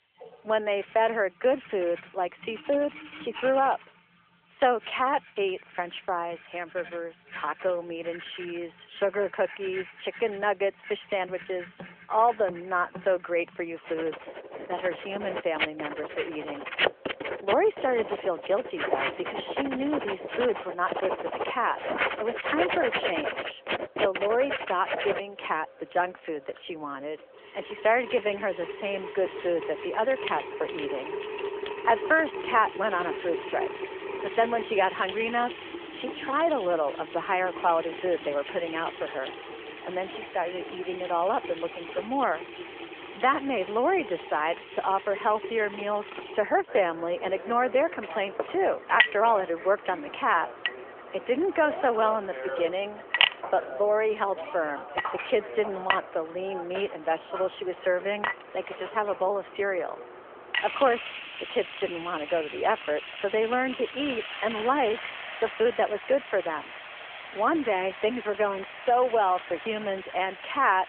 When they fed her good food, like seafood, she threw up. So Cat ate French fries, hamburgers, taco meat and cheese, sugar cookies, chicken nuggets, fish sandwiches, all the not so great for you foods that her human family members were eating. Lori started to feel guilty, though, because she knew these foods were not good for the cat. It was time for a change. So Lori stopped giving Cat the junk food that she wanted, and she started giving her the same good food that the other cats were eating. At first, Cat went on a food strike. But then, when she got hungry enough, she tried a little of the higher quality food they were putting out for her. And then she started eating it all up and looking for more. That made Lori decide to offer healthier meals to her family and ignore their complaints, too. After all, it had worked on the cat. It didn't go so well in the beginning, but Lori held firm. If the kids didn't want the lean meat and vegetables she was serving, they could just have a bowl of cereal. Of course, the kids didn't want to go to the effort, so they learned to eat and like the food that was good for them. One day, things were going so well for humans and cat